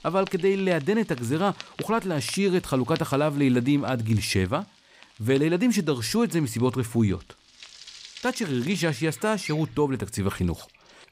אבל כדי לעדן את הגזירה הוחלט להשאיר את חלוקת החלב לילדים עד גיל 7 ולילדים שדרשו את זה מסיבות רפואיות. תאצ'ר הרגישה שהיא עשתה שירות טוב לתקציב החינוך.